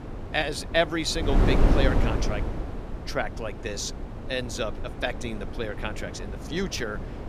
as every single big player contract track like this ends up affecting the player contracts in the future